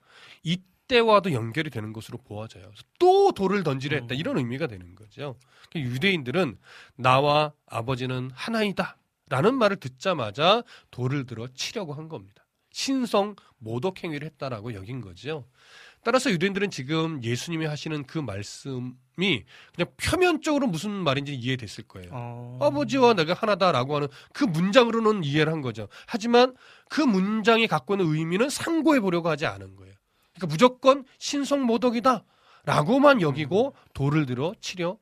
이때와도 연결이 되는 것으로 보아져요. 또 돌을 던지려 음. 했다. 이런 의미가 되는 거죠. 그러니까 유대인들은 나와 아버지는 하나이다. 라는 말을 듣자마자 돌을 들어 치려고 한 겁니다. 신성 모독 행위를 했다라고 여긴 거죠. 따라서 유대인들은 지금 예수님이 하시는 그 말씀이 그냥 표면적으로 무슨 말인지 이해됐을 거예요. "아버지와 내가 하나다"라고 하는 그 문장으로는 이해를 한 거죠. 하지만 그 문장이 갖고 있는 의미는 상고해 보려고 하지 않은 거예요. 그러니까 무조건 신성모독이다라고만 여기고 돌을 들어